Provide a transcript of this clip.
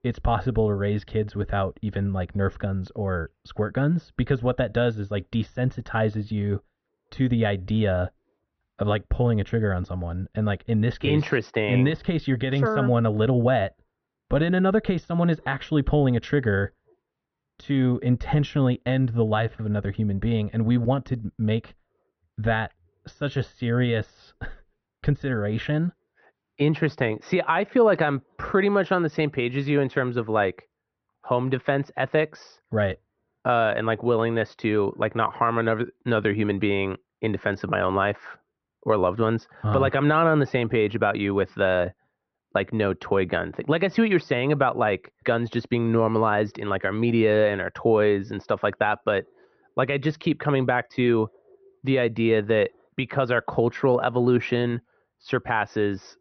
it's possible to raise kids without even like Nerf guns or squirt guns, because what that does is like desensitizes you to the idea of like pulling a trigger on someone. And like in this case, interesting, in this case, you're getting sure. someone a little wet, but in another case, someone is actually pulling a trigger to intentionally end the life of another human being. And we want to make that such a serious consideration. Interesting. See, I feel like I'm pretty much on the same page as you in terms of like home defense ethics. Right. Uh, and like willingness to like not harm another human being in defense of my own life or loved ones. Uh-huh. But like I'm not on the same page about you with the like no toy gun thing. Like I see what you're saying about like guns just being normalized in like our media and our toys and stuff like that. But like I just keep coming back to the idea that because our cultural evolution surpasses.